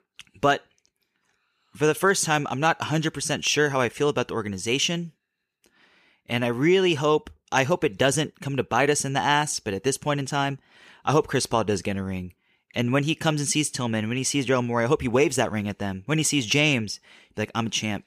but for the first time, I'm not 100 percent sure how I feel about the organization, and I really hope I hope it doesn't come to bite us in the ass, but at this point in time, I hope Chris Paul does get a ring, and when he comes and sees Tillman, when he sees Joe Moore, I hope he waves that ring at them, when he sees James be like, I'm a champ,